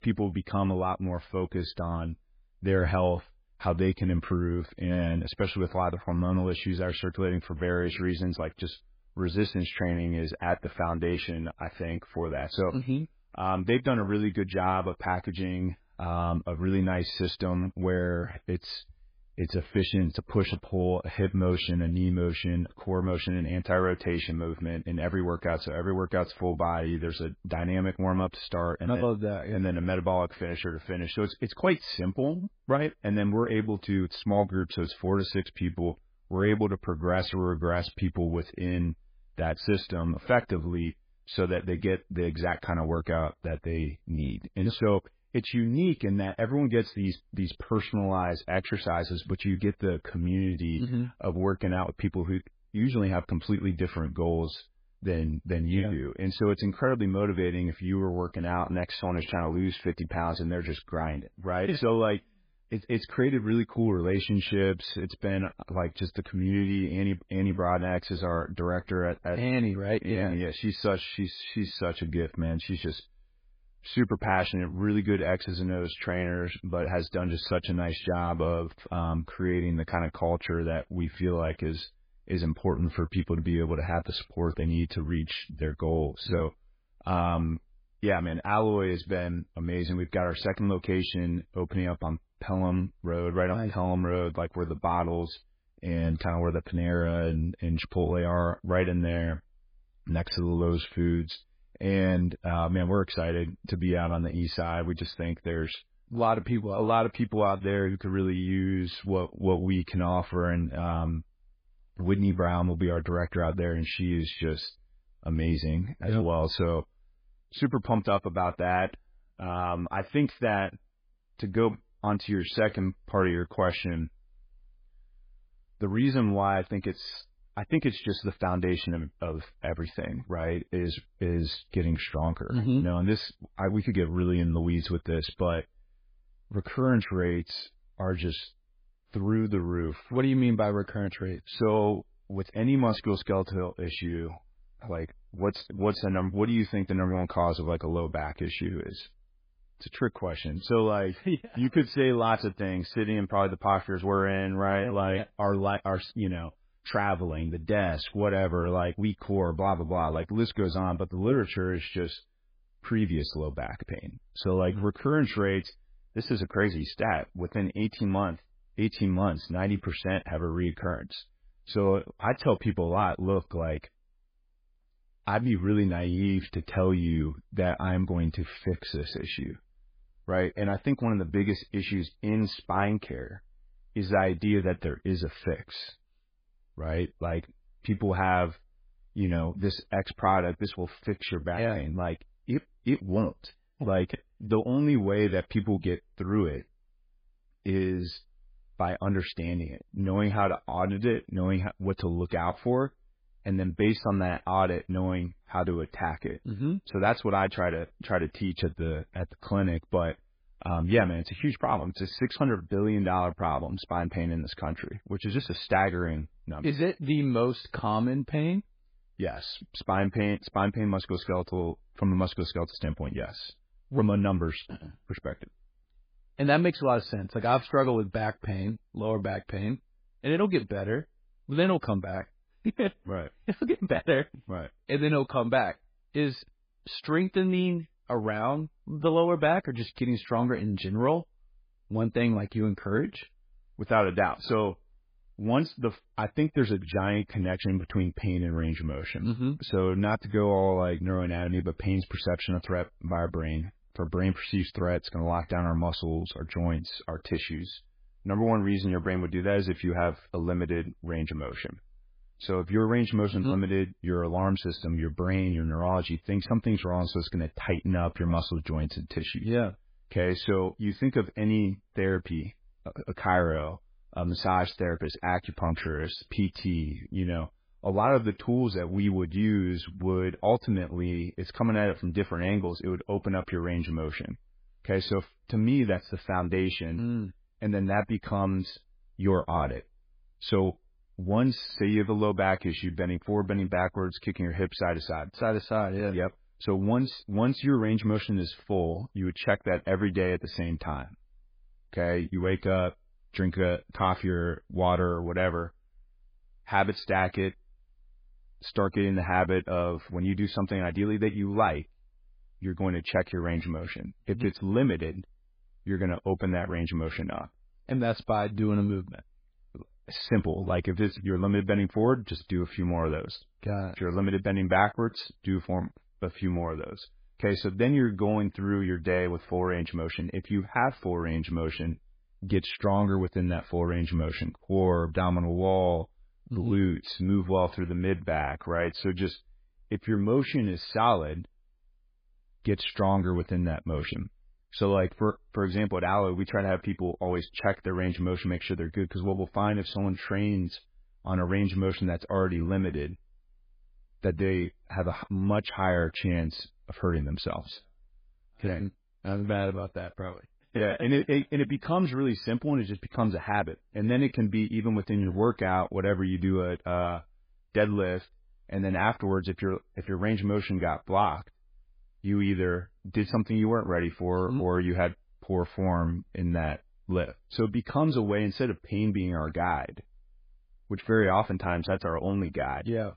people become a lot more focused on their health. How they can improve. And especially with a lot of the hormonal issues that are circulating for various reasons, like just resistance training is at the foundation, I think, for that. So mm-hmm. um, they've done a really good job of packaging um, a really nice system where it's, it's efficient to it's push a pull, a hip motion, a knee motion, a core motion, and anti-rotation movement in every workout. So every workout's full body. There's a dynamic warm up to start, and, and I then, love that. Yeah. And then a metabolic finisher to finish. So it's it's quite simple, right? And then we're able to it's small groups, so it's four to six people. We're able to progress or regress people within that system effectively, so that they get the exact kind of workout that they need. And yep. so. It's unique in that everyone gets these these personalized exercises, but you get the community mm-hmm. of working out with people who usually have completely different goals than than you yeah. do, and so it's incredibly motivating. If you were working out, and next one is trying to lose fifty pounds, and they're just grinding, right? Yeah. So like, it's it's created really cool relationships. It's been like just the community. Annie Annie Broadnax is our director at, at Annie, right? Annie, yeah, yeah. She's such she's she's such a gift, man. She's just. Super passionate, really good X's and O's trainers, but has done just such a nice job of um, creating the kind of culture that we feel like is is important for people to be able to have the support they need to reach their goal. So um, yeah, I mean, Alloy has been amazing. We've got our second location opening up on Pelham Road, right nice. on Pelham Road, like where the bottles and kind of where the Panera and, and Chipotle are, right in there next to the Lowe's Foods and uh man we're excited to be out on the east side we just think there's a lot of people a lot of people out there who could really use what what we can offer and um Whitney Brown will be our director out there and she is just amazing yeah. as well so super pumped up about that um i think that to go onto your second part of your question the reason why i think it's I think it's just the foundation of, of everything, right? Is is getting stronger, you mm-hmm. know? And this, I, we could get really in the weeds with this, but recurrence rates are just through the roof. What do you mean by recurrence rate? So, with any musculoskeletal issue, like what's what's the number? What do you think the number one cause of like a low back issue is? It's a trick question. So, like, yeah. you could say lots of things. Sitting and probably the postures we're in, right? Oh, like yeah. our li- our you know. Traveling, the desk, whatever, like weak core, blah blah blah. Like list goes on, but the literature is just previous low back pain. So like recurrence rates, this is a crazy stat. Within eighteen months, eighteen months, ninety percent have a recurrence. So I tell people a lot. Look, like I'd be really naive to tell you that I'm going to fix this issue, right? And I think one of the biggest issues in spine care is the idea that there is a fix. Right, like people have, you know, this X product. This will fix your back pain. Yeah. Like it, it won't. like the only way that people get through it is by understanding it, knowing how to audit it, knowing how, what to look out for, and then based on that audit, knowing how to attack it. Mm-hmm. So that's what I try to try to teach at the at the clinic. But um, yeah, man, it's a huge problem. It's a six hundred billion dollar problem. Spine pain in this country, which is just a staggering. Is it the most common pain? Yes, spine pain, spine pain, musculoskeletal. From a musculoskeletal standpoint, yes. From a numbers perspective, and that makes a lot of sense. Like I've struggled with back pain, lower back pain, and it'll get better, but then it'll come back. right, it'll get better. Right, and then it'll come back. Is strengthening around the lower back or just getting stronger in general? One thing like you encourage, without a doubt. So once the i think there's a giant connection between pain and range of motion mm-hmm. so not to go all like neuroanatomy but pain's perception of threat by our brain if our brain perceives threat it's going to lock down our muscles our joints our tissues number one reason your brain would do that is if you have a limited range of motion so if your range of motion is mm-hmm. limited your alarm system your brain your neurology thinks something's wrong so it's going to tighten up your muscles joints and tissues. yeah okay so you think of any therapy a, a chiro a massage therapist, acupuncturist, PT—you know—a lot of the tools that we would use would ultimately. It's coming at it from different angles. It would open up your range of motion. Okay, so if, to me, that's the foundation, mm. and then that becomes your audit. So once, say you have a low back issue, bending forward, bending backwards, kicking your hips side to side, side to side. Yeah. Yep. So once, once your range of motion is full, you would check that every day at the same time. Okay, you wake up. Drink a coffee or water or whatever, habit stack it. Start getting in the habit of when you do something ideally that you like, you're going to check your range of motion. If yeah. it's limited, you're going to open that range of motion up. And that's by doing a movement. Simple. Like if, it's, if you're limited bending forward, just do a few more of those. Got it. If you're limited bending backwards, do form a few more of those. Okay. So then you're going through your day with full range of motion. If you have full range of motion, get stronger within that full range of motion, core, abdominal wall, lutes, move well through the mid back, right? So just if your motion is solid, get stronger within that motion. So like for for example at Aloe, we try to have people always check their range of motion, make sure they're good, because what we'll find if someone trains on a range of motion that's already limited, that they have a much higher chance of hurting themselves. Okay. I'm bad about that probably. Yeah, and it, it and it becomes really simple, and it just becomes a habit, and then it can be even within your workout, whatever you do, a uh, deadlift, and then afterwards, if your if your range of motion got blocked, you either did something you weren't ready for, mm-hmm. or you had poor form in that lift. So it becomes a way instead of pain being our guide, which very oftentimes that's our only guide. Yeah,